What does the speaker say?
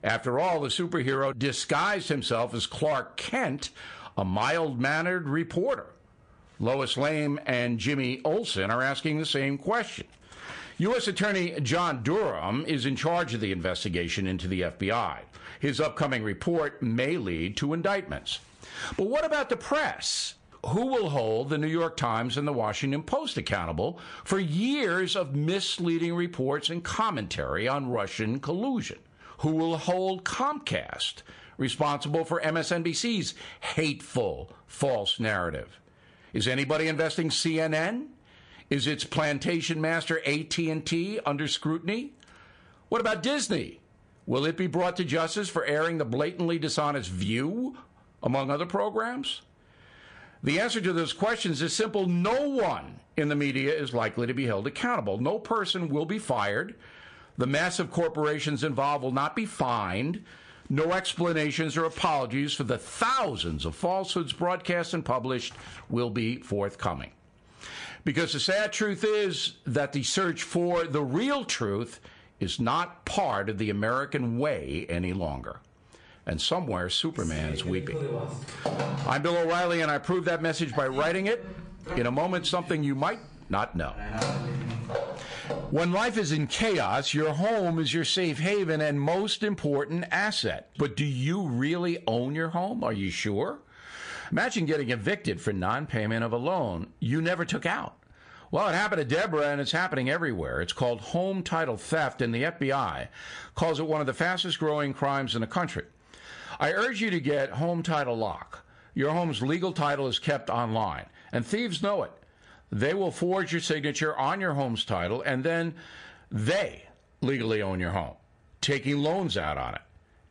After all, the superhero disguised himself as Clark Kent, a mild mannered reporter. Lois Lame and Jimmy Olson are asking the same question. U.S. Attorney John Durham is in charge of the investigation into the FBI. His upcoming report may lead to indictments. But what about the press? Who will hold the New York Times and The Washington Post accountable for years of misleading reports and commentary on Russian collusion? Who will hold Comcast, responsible for MSNBC's hateful, false narrative? Is anybody investing CNN? Is its plantation master AT&T under scrutiny? What about Disney? Will it be brought to justice for airing the blatantly dishonest view among other programs? The answer to those questions is simple: no one in the media is likely to be held accountable. No person will be fired, the massive corporations involved will not be fined, no explanations or apologies for the thousands of falsehoods broadcast and published. Will be forthcoming. Because the sad truth is that the search for the real truth is not part of the American way any longer. And somewhere, Superman is weeping. I'm Bill O'Reilly, and I prove that message by writing it in a moment something you might not know. When life is in chaos, your home is your safe haven and most important asset. But do you really own your home? Are you sure? Imagine getting evicted for non payment of a loan you never took out. Well, it happened to Deborah and it's happening everywhere. It's called home title theft, and the FBI calls it one of the fastest growing crimes in the country. I urge you to get home title lock. Your home's legal title is kept online, and thieves know it. They will forge your signature on your home's title, and then they legally own your home, taking loans out on it.